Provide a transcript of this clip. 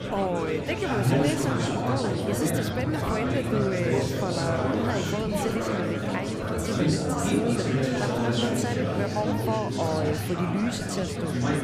Og det kan man jo så læse om i bogen. Jeg synes, det er spændende pointe, at du øh, folder ud her i forhold til ligesom at lægge egne principper lidt til side, men der har måske også været et særligt behov for at øh, få de lyse til at stå